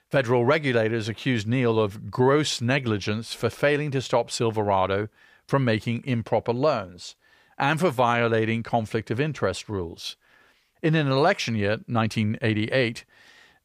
federal regulators accused neil of gross negligence for failing to stop silverado from making improper loans and for violating conflict of interest rules. In an election year,